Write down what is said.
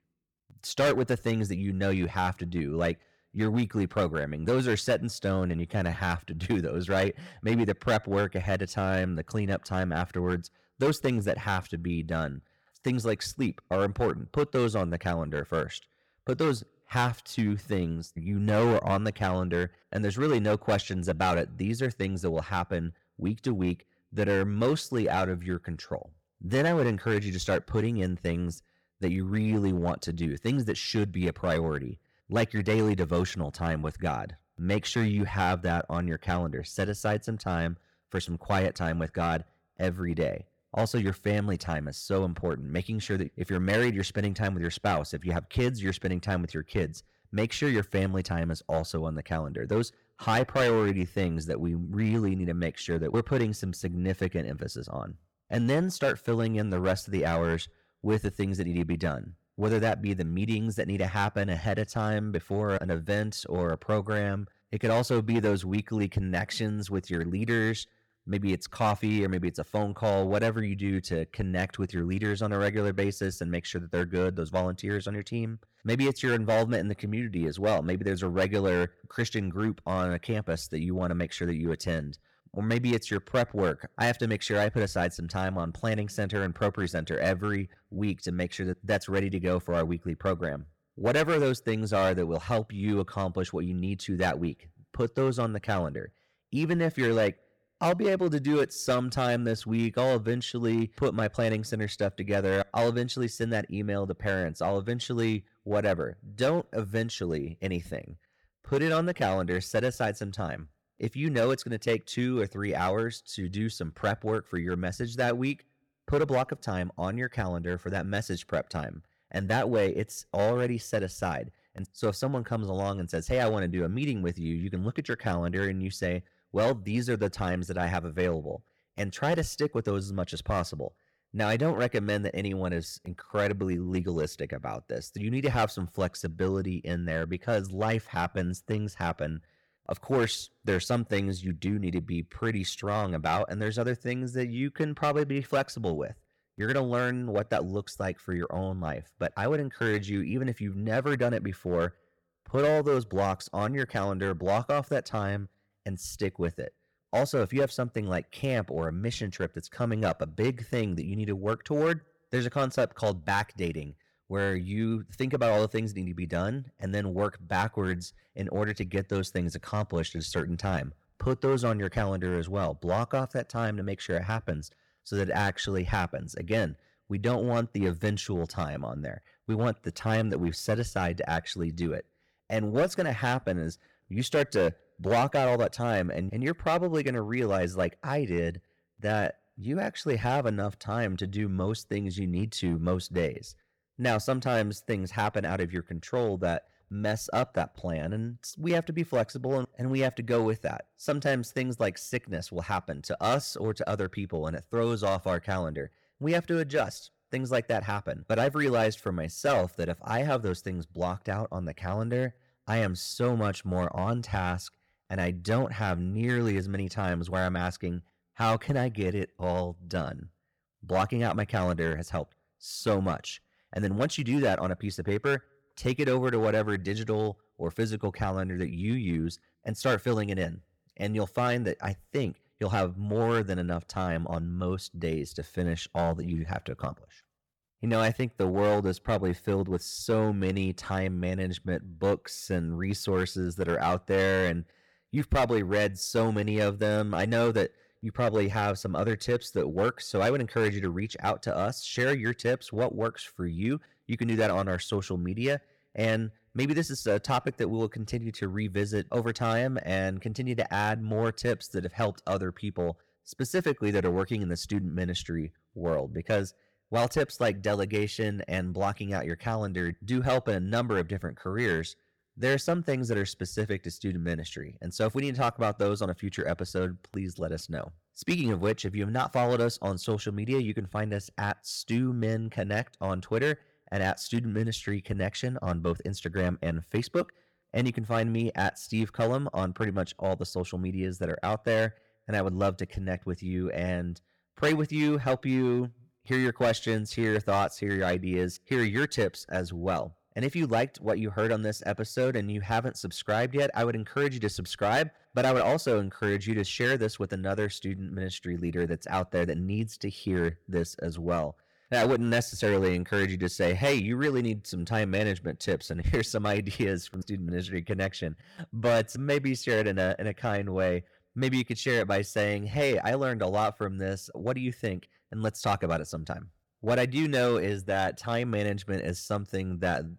Start with the things that you know you have to do, like your weekly programming. Those are set in stone and you kind of have to do those, right? Maybe the prep work ahead of time, the cleanup time afterwards, those things that have to be done. Things like sleep are important. Put those on the calendar first. Put those have to things you know are on the calendar, and there's really no questions about it. These are things that will happen week to week that are mostly out of your control. Then I would encourage you to start putting in things that you really want to do, things that should be a priority, like your daily devotional time with God. Make sure you have that on your calendar. Set aside some time for some quiet time with God every day. Also your family time is so important. Making sure that if you're married, you're spending time with your spouse. If you have kids, you're spending time with your kids. Make sure your family time is also on the calendar. Those High priority things that we really need to make sure that we're putting some significant emphasis on. And then start filling in the rest of the hours with the things that need to be done, whether that be the meetings that need to happen ahead of time before an event or a program. It could also be those weekly connections with your leaders maybe it's coffee or maybe it's a phone call whatever you do to connect with your leaders on a regular basis and make sure that they're good those volunteers on your team maybe it's your involvement in the community as well maybe there's a regular christian group on a campus that you want to make sure that you attend or maybe it's your prep work i have to make sure i put aside some time on planning center and proper center every week to make sure that that's ready to go for our weekly program whatever those things are that will help you accomplish what you need to that week put those on the calendar even if you're like I'll be able to do it sometime this week. I'll eventually put my planning center stuff together. I'll eventually send that email to parents. I'll eventually whatever. Don't eventually anything. Put it on the calendar, set aside some time. If you know it's gonna take two or three hours to do some prep work for your message that week, put a block of time on your calendar for that message prep time. And that way it's already set aside. And so if someone comes along and says, hey, I wanna do a meeting with you, you can look at your calendar and you say, well, these are the times that I have available and try to stick with those as much as possible. Now, I don't recommend that anyone is incredibly legalistic about this. You need to have some flexibility in there because life happens, things happen. Of course, there're some things you do need to be pretty strong about and there's other things that you can probably be flexible with. You're going to learn what that looks like for your own life, but I would encourage you, even if you've never done it before, put all those blocks on your calendar, block off that time. And stick with it. Also, if you have something like camp or a mission trip that's coming up, a big thing that you need to work toward, there's a concept called backdating where you think about all the things that need to be done and then work backwards in order to get those things accomplished at a certain time. Put those on your calendar as well. Block off that time to make sure it happens so that it actually happens. Again, we don't want the eventual time on there. We want the time that we've set aside to actually do it. And what's gonna happen is you start to, Block out all that time, and, and you're probably going to realize, like I did, that you actually have enough time to do most things you need to most days. Now, sometimes things happen out of your control that mess up that plan, and we have to be flexible and, and we have to go with that. Sometimes things like sickness will happen to us or to other people, and it throws off our calendar. We have to adjust, things like that happen. But I've realized for myself that if I have those things blocked out on the calendar, I am so much more on task and i don't have nearly as many times where i'm asking how can i get it all done. Blocking out my calendar has helped so much. And then once you do that on a piece of paper, take it over to whatever digital or physical calendar that you use and start filling it in. And you'll find that i think you'll have more than enough time on most days to finish all that you have to accomplish. You know, i think the world is probably filled with so many time management books and resources that are out there and You've probably read so many of them. I know that you probably have some other tips that work. So I would encourage you to reach out to us, share your tips, what works for you. You can do that on our social media. And maybe this is a topic that we will continue to revisit over time and continue to add more tips that have helped other people, specifically that are working in the student ministry world. Because while tips like delegation and blocking out your calendar do help in a number of different careers, there are some things that are specific to student ministry, and so if we need to talk about those on a future episode, please let us know. Speaking of which, if you have not followed us on social media, you can find us at StuMinConnect on Twitter and at Student Ministry Connection on both Instagram and Facebook. And you can find me at Steve Cullum on pretty much all the social medias that are out there. And I would love to connect with you and pray with you, help you hear your questions, hear your thoughts, hear your ideas, hear your tips as well. And if you liked what you heard on this episode and you haven't subscribed yet, I would encourage you to subscribe. But I would also encourage you to share this with another student ministry leader that's out there that needs to hear this as well. Now, I wouldn't necessarily encourage you to say, hey, you really need some time management tips and here's some ideas from Student Ministry Connection, but maybe share it in a, in a kind way. Maybe you could share it by saying, hey, I learned a lot from this. What do you think? And let's talk about it sometime. What I do know is that time management is something that